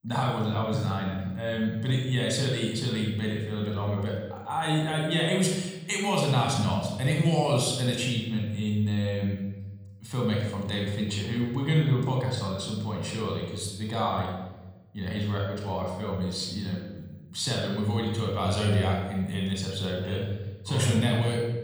No, i wasn't i wasn't ironing um but it, yeah it certainly, certainly made it feel a bit longer but I, I yeah it was it was a nice nod and it was an achievement in um filmmaking from david fincher who we're going to do a podcast on at some point surely because the guy you know his repertoire of film is you know seven we've already talked about zodiac in in this episode yeah, but social on. network